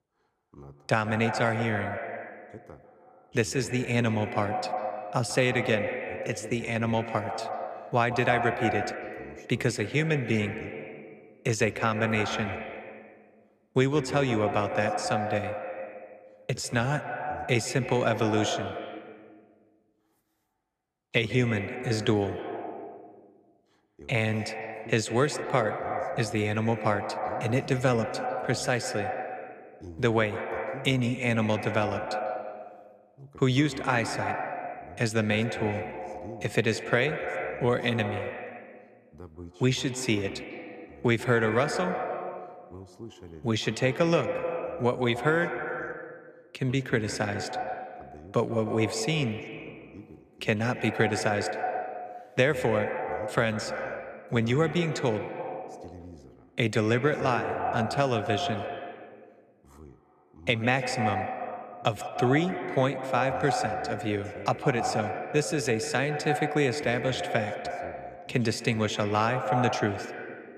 dominates our hearing. This is the animal part. I'll say it again it's the animal part. Why did I repeat it? Because a human being. Is a combination. We will tell you about that someday. It's not a simple evolution. A human is dual. And his worst part is the animal part, and it developed precisely the way any animal developed, who used eyesight as the main tool. If it is prey or enemy, we should see it. We've heard a rustle. We should take a look. What we've heard can be criticized, but what we've seen cannot be criticized. Therefore, friends, when you are being told a deliberate lie on television, a maximum of 3.5% of you, I'll put it so, this is a scientifically established fact, can distinguish a lie from the truth.